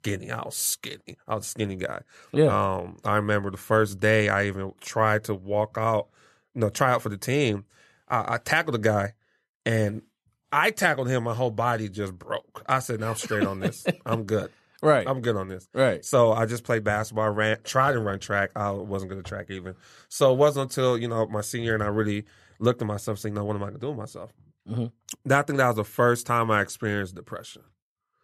I was skinny, I was a skinny guy. Yeah. Um, I remember the first day I even tried to walk out, you know, try out for the team. I, I tackled a guy, and I tackled him. My whole body just broke. I said, "I'm no, straight on this. I'm good." Right, I'm good on this. Right, so I just played basketball, ran, tried to run track. I wasn't good at track even. So it wasn't until you know my senior and I really looked at myself, saying, "No, what am I gonna do with myself?" Mm-hmm. I think that was the first time I experienced depression.